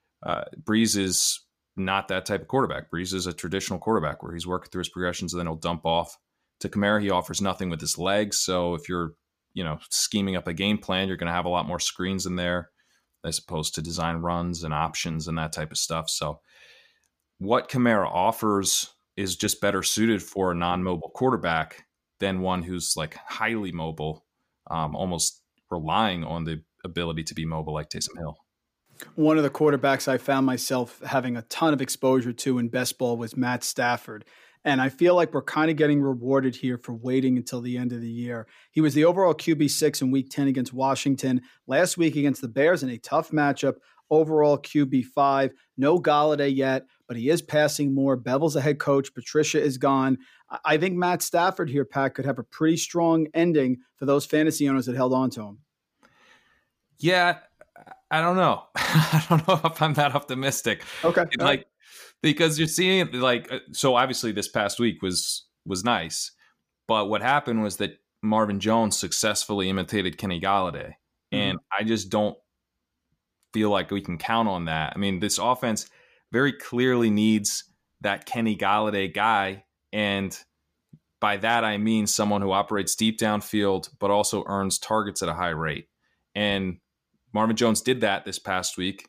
uh, Breeze's not that type of quarterback. Breeze is a traditional quarterback where he's working through his progressions and then he'll dump off to Kamara. He offers nothing with his legs. So if you're, you know, scheming up a game plan, you're going to have a lot more screens in there as opposed to design runs and options and that type of stuff. So what Kamara offers is just better suited for a non mobile quarterback than one who's like highly mobile, um, almost relying on the ability to be mobile like Taysom Hill. One of the quarterbacks I found myself having a ton of exposure to in best ball was Matt Stafford. And I feel like we're kind of getting rewarded here for waiting until the end of the year. He was the overall QB6 in week 10 against Washington. Last week against the Bears in a tough matchup. Overall QB5. No Galladay yet, but he is passing more. Bevel's a head coach. Patricia is gone. I think Matt Stafford here, Pat, could have a pretty strong ending for those fantasy owners that held on to him. Yeah. I don't know. I don't know if I'm that optimistic. Okay, like because you're seeing it like so obviously this past week was was nice, but what happened was that Marvin Jones successfully imitated Kenny Galladay, and mm-hmm. I just don't feel like we can count on that. I mean, this offense very clearly needs that Kenny Galladay guy, and by that I mean someone who operates deep downfield, but also earns targets at a high rate, and. Marvin Jones did that this past week.